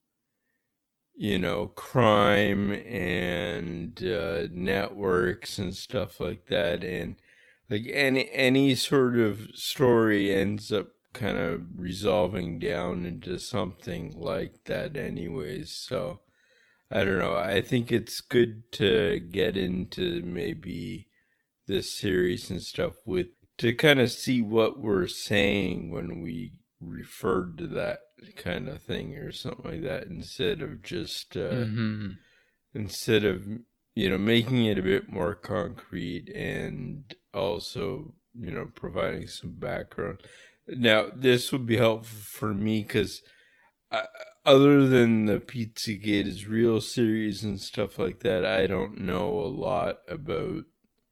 you know crime and uh, networks and stuff like that and like any any sort of story ends up kind of resolving down into something like that anyways so i don't know i think it's good to get into maybe this series and stuff with to kind of see what we're saying when we referred to that kind of thing or something like that instead of just uh mm-hmm. instead of you know making it a bit more concrete and also you know providing some background now this would be helpful for me cuz other than the pizza gate is real series and stuff like that i don't know a lot about